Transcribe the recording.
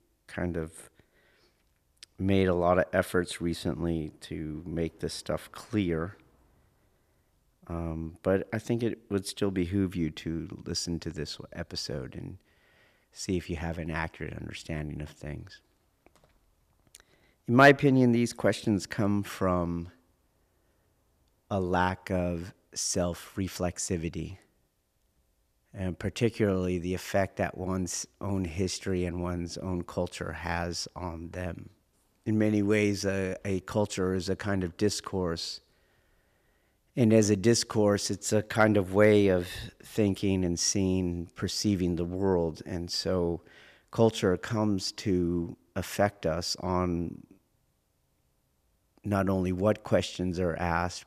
kind of Made a lot of efforts recently to make this stuff clear. Um, but I think it would still behoove you to listen to this episode and see if you have an accurate understanding of things. In my opinion, these questions come from a lack of self reflexivity, and particularly the effect that one's own history and one's own culture has on them. In many ways, a, a culture is a kind of discourse. And as a discourse, it's a kind of way of thinking and seeing, perceiving the world. And so, culture comes to affect us on not only what questions are asked,